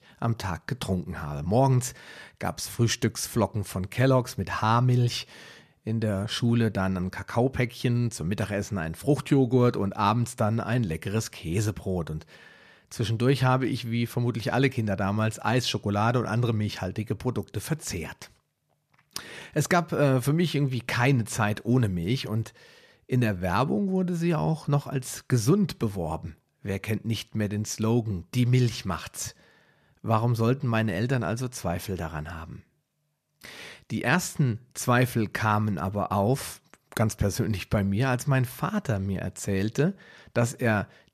am Tag getrunken habe. Morgens gab es Frühstücksflocken von Kellogg's mit Haarmilch. In der Schule dann ein Kakaopäckchen, zum Mittagessen ein Fruchtjoghurt und abends dann ein leckeres Käsebrot. Und zwischendurch habe ich, wie vermutlich alle Kinder damals, Eis, Schokolade und andere milchhaltige Produkte verzehrt. Es gab äh, für mich irgendwie keine Zeit ohne Milch, und in der Werbung wurde sie auch noch als gesund beworben. Wer kennt nicht mehr den Slogan, die Milch macht's? Warum sollten meine Eltern also Zweifel daran haben? Die ersten Zweifel kamen aber auf, ganz persönlich bei mir, als mein Vater mir erzählte, dass er